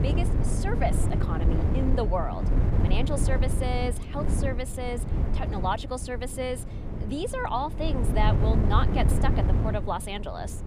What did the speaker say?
biggest service economy in the world. Financial services, health services, technological services. These are all things that will not get stuck at the Port of Los Angeles.